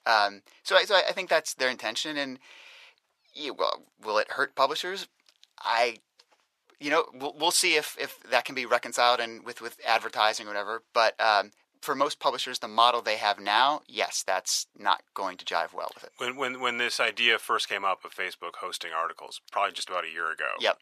so i, so I think that's their intention and you well will it hurt publishers i you know we'll, we'll see if if that can be reconciled and with with advertising or whatever but um for most publishers, the model they have now, yes, that's not going to jive well with it. When, when, when this idea first came up of Facebook hosting articles, probably just about a year ago, yep. uh,